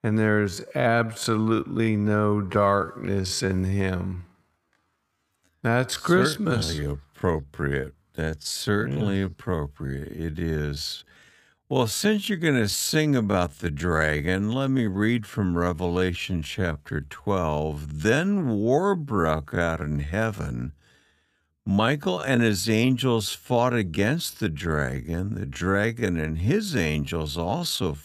and there is absolutely no darkness in Him. That's Christmas certainly appropriate. That's certainly yes. appropriate. It is. Well, since you're going to sing about the dragon, let me read from Revelation chapter twelve. Then war broke out in heaven. Michael and his angels fought against the dragon, the dragon and his angels also